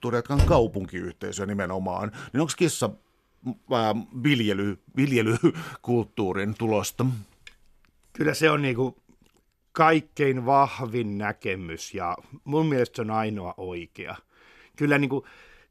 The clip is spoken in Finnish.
jotka on kaupunkiyhteisöjä nimenomaan, niin onko kissa viljelykulttuurin viljely, tulosta? Kyllä se on niin kuin kaikkein vahvin näkemys ja mun mielestä se on ainoa oikea. Kyllä niin kuin